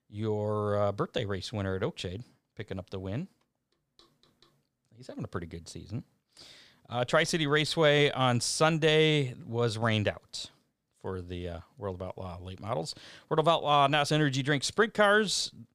your uh, birthday race winner at Oakshade, picking up the win. He's having a pretty good season. Uh, Tri City Raceway on Sunday was rained out for the uh, World of Outlaw late models. World of Outlaw NASA Energy Drink Sprint Cars